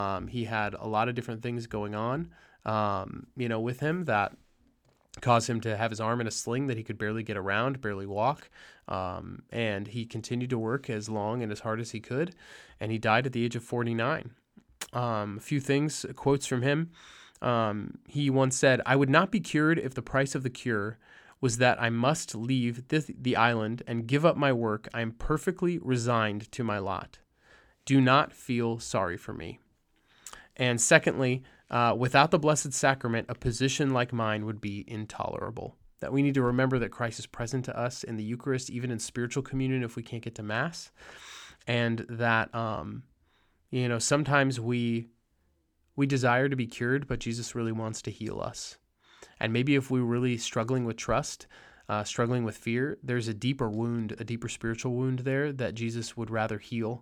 he had a lot of different things going on, um, you know, with him that caused him to have his arm in a sling that he could barely get around, barely walk. Um, and he continued to work as long and as hard as he could. And he died at the age of 49. Um, a few things, quotes from him. Um, he once said, I would not be cured if the price of the cure was that I must leave this, the island and give up my work. I am perfectly resigned to my lot. Do not feel sorry for me. And secondly, uh, without the Blessed Sacrament, a position like mine would be intolerable. That we need to remember that Christ is present to us in the Eucharist, even in spiritual communion if we can't get to Mass. And that, um, you know, sometimes we we desire to be cured, but Jesus really wants to heal us. And maybe if we're really struggling with trust, uh, struggling with fear, there's a deeper wound, a deeper spiritual wound there that Jesus would rather heal